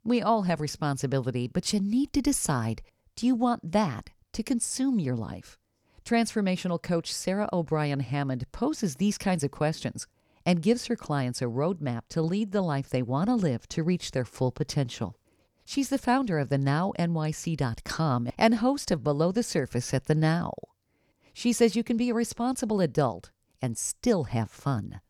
We all have responsibility, but you need to decide, do you want that to consume your life? Transformational coach Sarah O'Brien Hammond poses these kinds of questions and gives her clients a roadmap to lead the life they want to live to reach their full potential. She's the founder of thenownyc.com and host of Below the Surface at the Now. She says you can be a responsible adult and still have fun.